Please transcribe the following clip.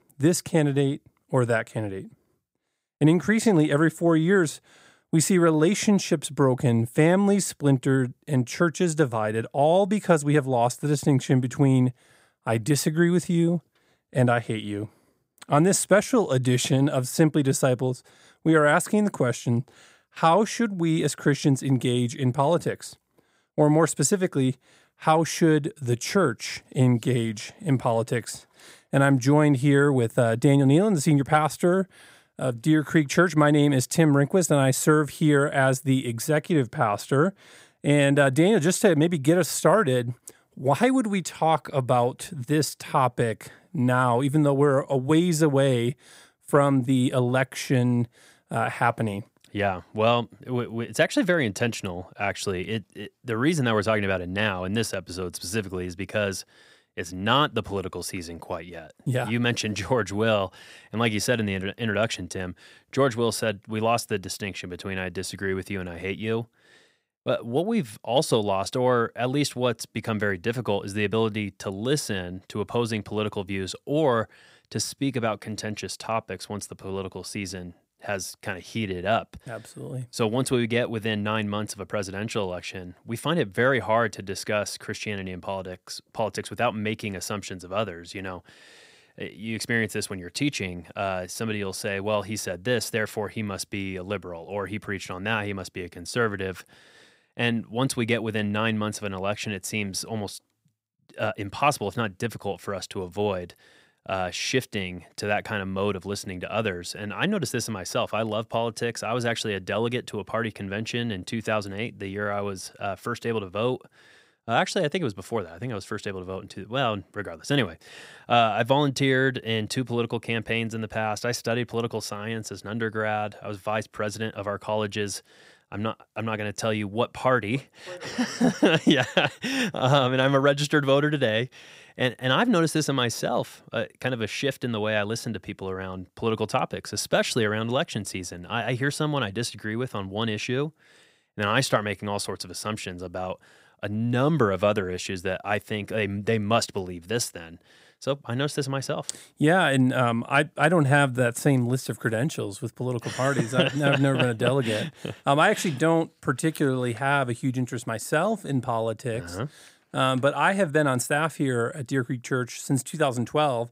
this candidate or that candidate. And increasingly, every four years, we see relationships broken, families splintered, and churches divided, all because we have lost the distinction between I disagree with you and I hate you. On this special edition of Simply Disciples, we are asking the question how should we as Christians engage in politics? Or more specifically, how should the church engage in politics? And I'm joined here with uh, Daniel Nealon, the senior pastor. Of Deer Creek Church, my name is Tim Rinkwist, and I serve here as the executive pastor. And uh, Daniel, just to maybe get us started, why would we talk about this topic now, even though we're a ways away from the election uh, happening? Yeah, well, it's actually very intentional. Actually, it, it the reason that we're talking about it now in this episode specifically is because. It's not the political season quite yet. Yeah. You mentioned George Will. And like you said in the inter- introduction, Tim, George Will said, We lost the distinction between I disagree with you and I hate you. But what we've also lost, or at least what's become very difficult, is the ability to listen to opposing political views or to speak about contentious topics once the political season has kind of heated up absolutely so once we get within nine months of a presidential election we find it very hard to discuss christianity and politics politics without making assumptions of others you know you experience this when you're teaching uh, somebody will say well he said this therefore he must be a liberal or he preached on that he must be a conservative and once we get within nine months of an election it seems almost uh, impossible if not difficult for us to avoid uh, shifting to that kind of mode of listening to others, and I noticed this in myself. I love politics. I was actually a delegate to a party convention in 2008, the year I was uh, first able to vote. Uh, actually, I think it was before that. I think I was first able to vote in two. Well, regardless. Anyway, uh, I volunteered in two political campaigns in the past. I studied political science as an undergrad. I was vice president of our colleges. I'm not, I'm not going to tell you what party. yeah. Um, and I'm a registered voter today. And, and I've noticed this in myself uh, kind of a shift in the way I listen to people around political topics, especially around election season. I, I hear someone I disagree with on one issue, and then I start making all sorts of assumptions about a number of other issues that I think hey, they must believe this then so i noticed this myself yeah and um, I, I don't have that same list of credentials with political parties i've never been a delegate um, i actually don't particularly have a huge interest myself in politics uh-huh. um, but i have been on staff here at deer creek church since